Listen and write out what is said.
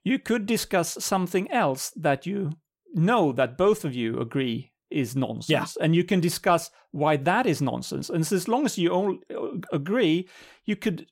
you could discuss something else that you know that both of you agree. Is nonsense. Yeah. And you can discuss why that is nonsense. And so as long as you all agree, you could